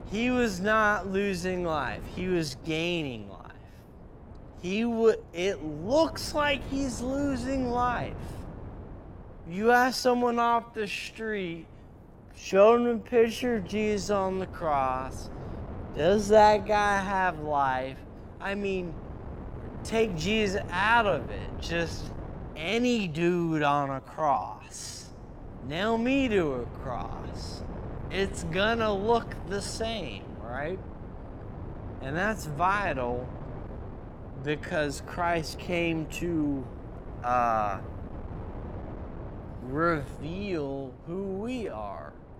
He was not losing life. He was gaining life. He w- It looks like he's losing life. You ask someone off the street, show them a picture of Jesus on the cross. Does that guy have life? I mean, take Jesus out of it. Just any dude on a cross. Nail me to a cross. It's going to look the same, right? And that's vital because Christ came to. Uh, reveal who we are